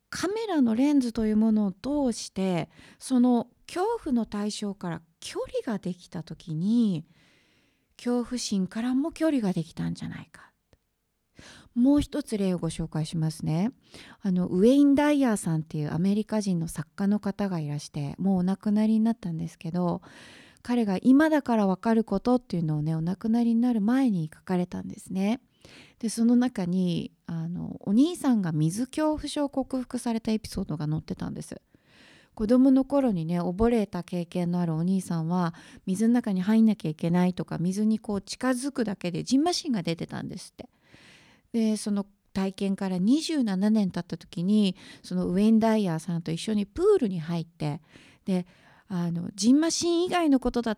カメラのレンズというものを通してその恐怖の対象から距離ができた時に恐怖心からも距離ができたんじゃないか。もう一つ例をご紹介しますねあのウェイン・ダイヤーさんっていうアメリカ人の作家の方がいらしてもうお亡くなりになったんですけど。彼が今だからわかることっていうのをねお亡くなりになる前に書かれたんですねでその中にあのお兄さんが水恐怖症を克服されたたエピソードが載ってたんです子供の頃にね溺れた経験のあるお兄さんは水の中に入んなきゃいけないとか水にこう近づくだけでジンマシンが出てたんですってでその体験から27年経った時にそのウェイン・ダイヤーさんと一緒にプールに入ってであのましん以外のことだ